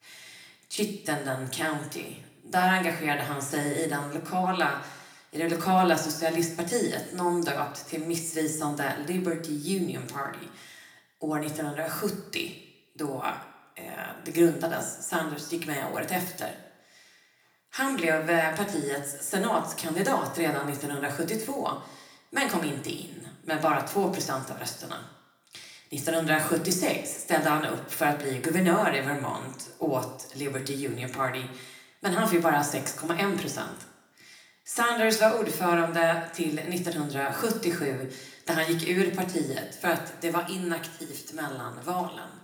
Chittenden County, där engagerade han sig i, den lokala, i det lokala socialistpartiet, någon döpt till missvisande Liberty Union Party, år 1970 då det grundades. Sanders gick med året efter. Han blev partiets senatskandidat redan 1972, men kom inte in, med bara 2% av rösterna. 1976 ställde han upp för att bli guvernör i Vermont åt Liberty Union Party men han fick bara 6,1 procent. Sanders var ordförande till 1977 då han gick ur partiet för att det var inaktivt mellan valen.